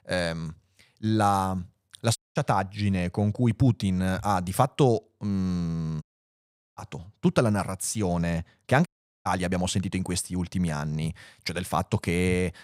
ehm, la, la sfacciataggine con cui Putin ha di fatto. Sconfessato tutta la narrazione che anche Italia abbiamo sentito in questi ultimi anni, cioè del fatto che